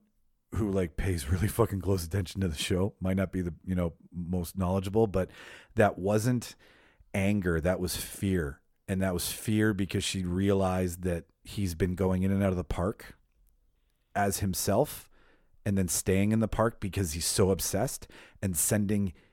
who like pays really fucking close attention to the show, might not be the you know most knowledgeable, but that wasn't anger. That was fear, and that was fear because she realized that he's been going in and out of the park as himself, and then staying in the park because he's so obsessed and sending